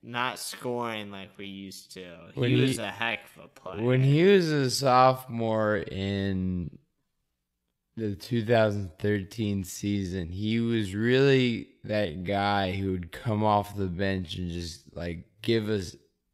not scoring like we used to. When he was he, a heck of a player. When he was a sophomore in the 2013 season, he was really that guy who would come off the bench and just like give us